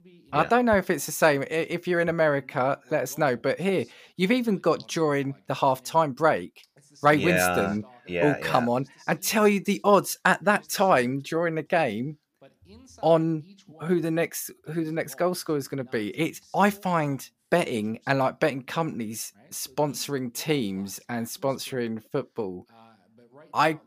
yeah. I don't know if it's the same if you're in America, let's know, but here you've even got during the half time break Ray yeah, Winston yeah, will come yeah. on and tell you the odds at that time during the game on who the next who the next goal score is going to be. It's I find betting and like betting companies sponsoring teams and sponsoring football i